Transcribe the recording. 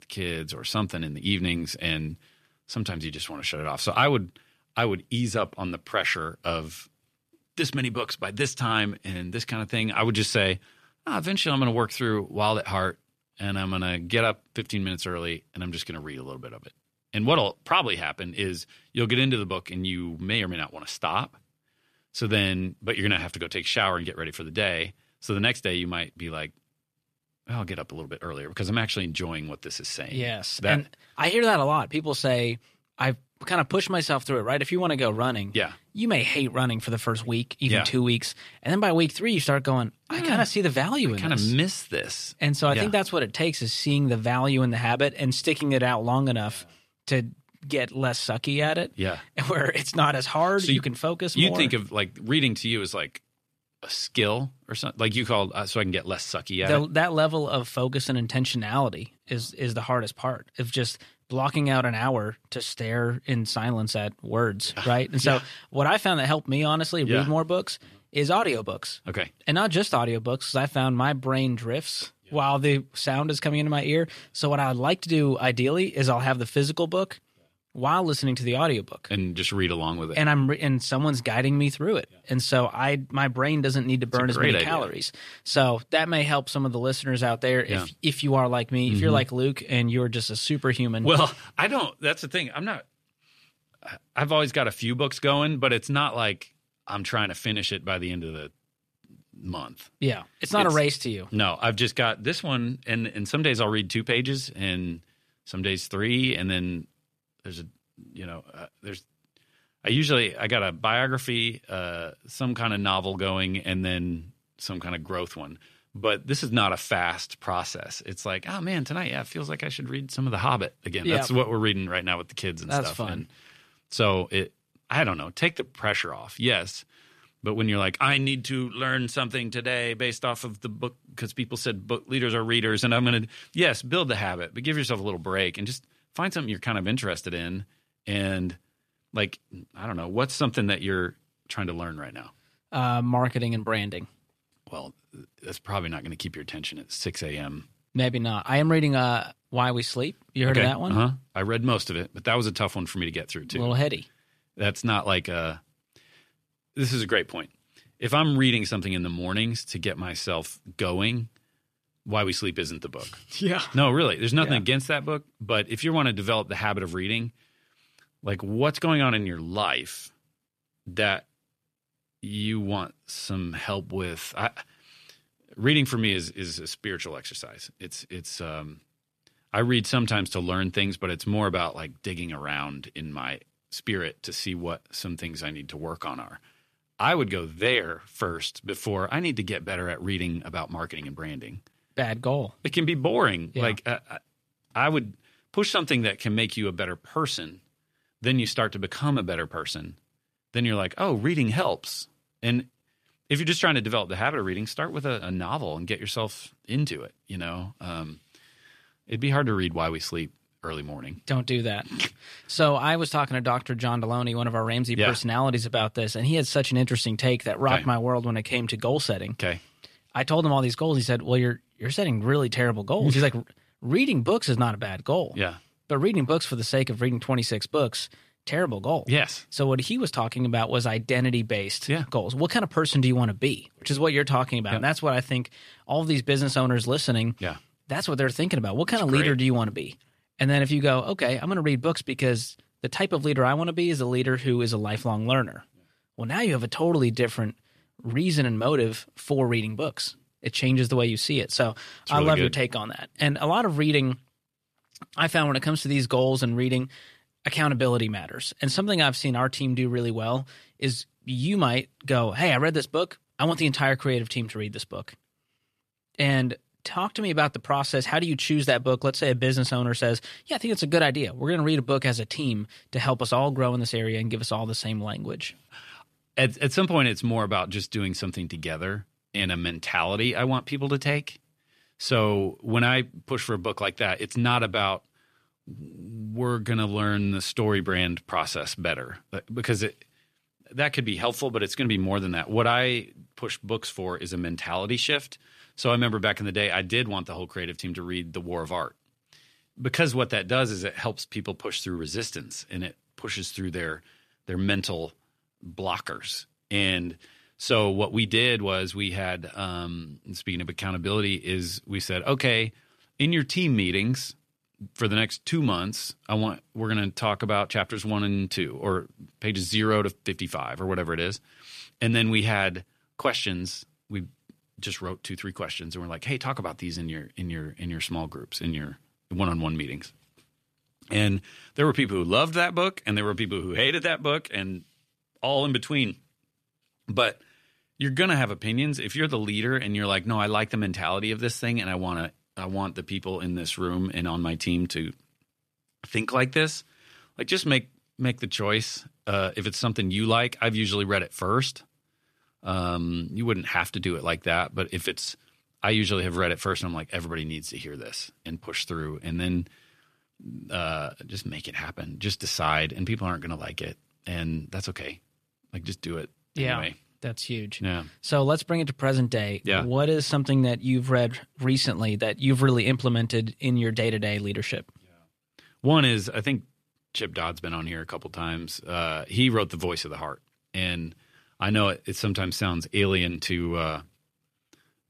the kids or something in the evenings. And sometimes you just want to shut it off. So I would I would ease up on the pressure of this many books by this time and this kind of thing. I would just say, oh, eventually I'm going to work through Wild at Heart and I'm going to get up 15 minutes early and I'm just going to read a little bit of it. And what'll probably happen is you'll get into the book and you may or may not want to stop. So then but you're going to have to go take shower and get ready for the day. So the next day you might be like oh, I'll get up a little bit earlier because I'm actually enjoying what this is saying. Yes. That, and I hear that a lot. People say I've Kind of push myself through it, right? If you want to go running, yeah, you may hate running for the first week, even yeah. two weeks. And then by week three, you start going, I mm, kind of see the value I in it. I kind of miss this. And so I yeah. think that's what it takes is seeing the value in the habit and sticking it out long enough to get less sucky at it. Yeah. Where it's not as hard, so you, you can focus you more. You think of like reading to you is like, a skill or something like you called, uh, so I can get less sucky at the, it. That level of focus and intentionality is is the hardest part of just blocking out an hour to stare in silence at words, right? and so, yeah. what I found that helped me honestly yeah. read more books is audiobooks. Okay, and not just audiobooks, because I found my brain drifts yeah. while the sound is coming into my ear. So, what I would like to do ideally is I'll have the physical book while listening to the audiobook and just read along with it and i'm re- and someone's guiding me through it yeah. and so i my brain doesn't need to burn as many idea. calories so that may help some of the listeners out there yeah. if if you are like me if mm-hmm. you're like luke and you're just a superhuman well i don't that's the thing i'm not i've always got a few books going but it's not like i'm trying to finish it by the end of the month yeah it's not it's, a race to you no i've just got this one and and some days i'll read two pages and some days three and then there's a, you know, uh, there's, I usually, I got a biography, uh, some kind of novel going, and then some kind of growth one. But this is not a fast process. It's like, oh man, tonight, yeah, it feels like I should read some of The Hobbit again. Yep. That's what we're reading right now with the kids and that's stuff. Fun. And so it, I don't know, take the pressure off, yes. But when you're like, I need to learn something today based off of the book, because people said book leaders are readers, and I'm going to, yes, build the habit, but give yourself a little break and just, Find something you're kind of interested in. And, like, I don't know, what's something that you're trying to learn right now? Uh, marketing and branding. Well, that's probably not going to keep your attention at 6 a.m. Maybe not. I am reading uh, Why We Sleep. You heard okay. of that one? Uh-huh. I read most of it, but that was a tough one for me to get through, too. A little heady. That's not like a. This is a great point. If I'm reading something in the mornings to get myself going, why we sleep isn't the book. Yeah, no, really. There's nothing yeah. against that book, but if you want to develop the habit of reading, like what's going on in your life that you want some help with? I, reading for me is is a spiritual exercise. It's it's um, I read sometimes to learn things, but it's more about like digging around in my spirit to see what some things I need to work on are. I would go there first before I need to get better at reading about marketing and branding. Bad goal. It can be boring. Yeah. Like, uh, I would push something that can make you a better person. Then you start to become a better person. Then you're like, oh, reading helps. And if you're just trying to develop the habit of reading, start with a, a novel and get yourself into it. You know, um, it'd be hard to read Why We Sleep Early Morning. Don't do that. so I was talking to Dr. John Deloney, one of our Ramsey yeah. personalities, about this, and he had such an interesting take that rocked okay. my world when it came to goal setting. Okay. I told him all these goals. He said, Well, you're you're setting really terrible goals. He's like reading books is not a bad goal. Yeah. But reading books for the sake of reading twenty six books, terrible goal. Yes. So what he was talking about was identity based yeah. goals. What kind of person do you want to be? Which is what you're talking about. Yeah. And that's what I think all these business owners listening, Yeah. that's what they're thinking about. What kind that's of great. leader do you want to be? And then if you go, Okay, I'm gonna read books because the type of leader I want to be is a leader who is a lifelong learner. Well now you have a totally different Reason and motive for reading books. It changes the way you see it. So it's I really love good. your take on that. And a lot of reading, I found when it comes to these goals and reading, accountability matters. And something I've seen our team do really well is you might go, Hey, I read this book. I want the entire creative team to read this book. And talk to me about the process. How do you choose that book? Let's say a business owner says, Yeah, I think it's a good idea. We're going to read a book as a team to help us all grow in this area and give us all the same language. At, at some point it's more about just doing something together in a mentality i want people to take so when i push for a book like that it's not about we're going to learn the story brand process better because it, that could be helpful but it's going to be more than that what i push books for is a mentality shift so i remember back in the day i did want the whole creative team to read the war of art because what that does is it helps people push through resistance and it pushes through their, their mental blockers. And so what we did was we had um speaking of accountability is we said okay in your team meetings for the next 2 months I want we're going to talk about chapters 1 and 2 or pages 0 to 55 or whatever it is. And then we had questions we just wrote 2 3 questions and we're like hey talk about these in your in your in your small groups in your one-on-one meetings. And there were people who loved that book and there were people who hated that book and all in between but you're going to have opinions if you're the leader and you're like no i like the mentality of this thing and i want to i want the people in this room and on my team to think like this like just make make the choice uh, if it's something you like i've usually read it first um, you wouldn't have to do it like that but if it's i usually have read it first and i'm like everybody needs to hear this and push through and then uh, just make it happen just decide and people aren't going to like it and that's okay like just do it. Anyway. Yeah, that's huge. Yeah. So let's bring it to present day. Yeah. What is something that you've read recently that you've really implemented in your day to day leadership? Yeah. One is I think Chip Dodd's been on here a couple times. Uh, he wrote the Voice of the Heart, and I know it, it sometimes sounds alien to uh,